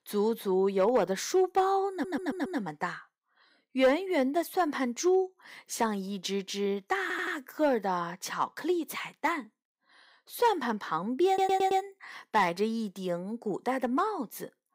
足足有我的书包那么大。圆圆的算盘珠像一只只大个儿的巧克力彩蛋。算盘旁边摆着一顶古代的帽子